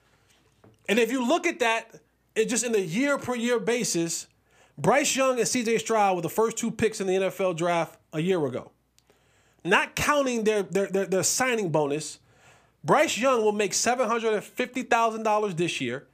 and if you look at that, just in the year per year basis, Bryce Young and C.J. Stroud were the first two picks in the NFL draft a year ago. Not counting their their their, their signing bonus, Bryce Young will make seven hundred and fifty thousand dollars this year,